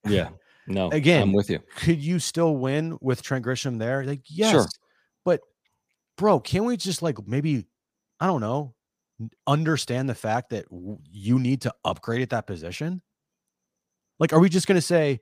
yeah, no. Again, I'm with you. Could you still win with Trent Grisham there? Like, yes. Sure. But, bro, can we just like maybe, I don't know, understand the fact that w- you need to upgrade at that position? Like are we just going to say